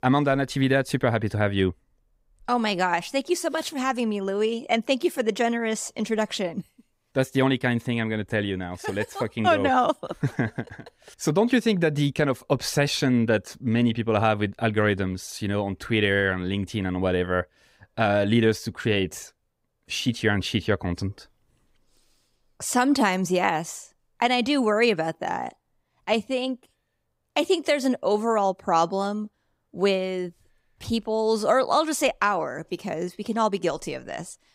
Amanda Natividad, super happy to have you. Oh my gosh! Thank you so much for having me, Louie, and thank you for the generous introduction. That's the only kind of thing I'm going to tell you now. So let's fucking oh, go. Oh no. so don't you think that the kind of obsession that many people have with algorithms, you know, on Twitter and LinkedIn and whatever, uh, leads us to create shittier and shittier content? Sometimes yes, and I do worry about that. I think I think there's an overall problem with people's or I'll just say our because we can all be guilty of this